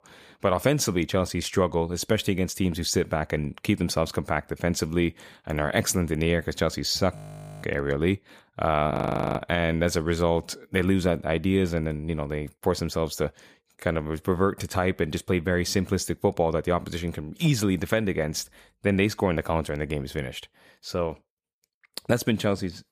But offensively, Chelsea struggle, especially against teams who sit back and keep themselves compact and are excellent in the air because chelsea suck aerially uh, and as a result they lose ideas and then you know they force themselves to kind of revert to type and just play very simplistic football that the opposition can easily defend against then they score in the counter and the game is finished so that's been Chelsea's